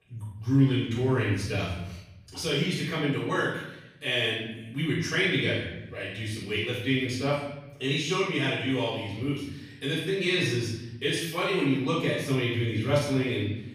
grueling touring stuff." so he used to come into work and we would train together right do some weightlifting and stuff and he showed me how to do all these moves and the thing is is it's funny when you look at somebody doing these wrestling and